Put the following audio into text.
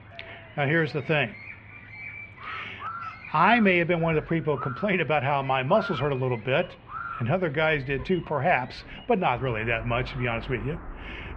now here's the thing i may have been one of the people who complained about how my muscles hurt a little bit and other guys did too perhaps but not really that much to be honest with you.